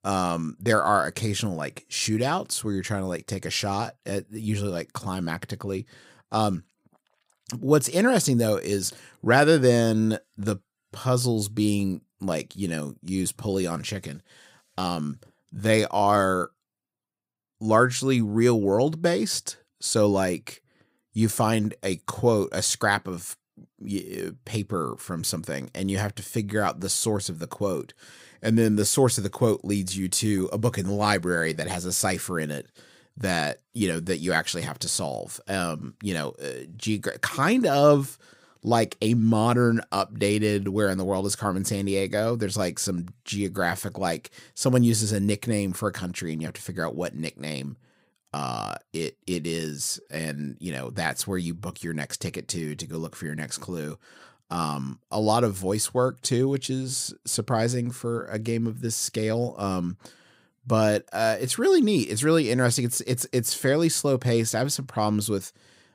um there are occasional like shootouts where you're trying to like take a shot at, usually like climactically um what's interesting though is rather than the puzzles being like you know use pulley on chicken um they are largely real world based so like you find a quote a scrap of paper from something and you have to figure out the source of the quote and then the source of the quote leads you to a book in the library that has a cipher in it that you know that you actually have to solve um, you know uh, geogra- kind of like a modern updated where in the world is carmen san diego there's like some geographic like someone uses a nickname for a country and you have to figure out what nickname uh it it is and you know that's where you book your next ticket to to go look for your next clue um a lot of voice work too which is surprising for a game of this scale um but uh it's really neat it's really interesting it's it's it's fairly slow paced i have some problems with